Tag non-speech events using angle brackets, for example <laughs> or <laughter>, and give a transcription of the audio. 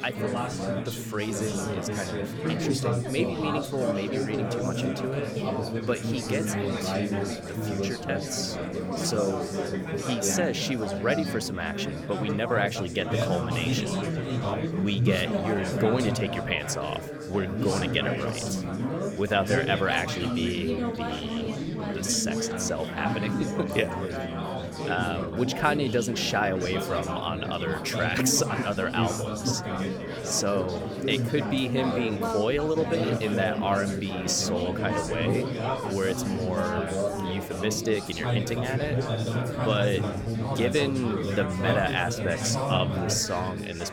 i think the phrasing is kind of interesting maybe meaningful maybe reading too much into it but he gets into the future tense so he says she was ready for some action but we never actually get the culmination we get you're going to take your pants off. We're going to get it right, without there ever actually being the the sex itself happening. <laughs> yeah, right. Um, which Kanye doesn't shy away from on other tracks on other albums. So it could be him being coy a little bit in that R&B soul kind of way, where it's more euphemistic and you're hinting at it but given the meta aspects of this song and this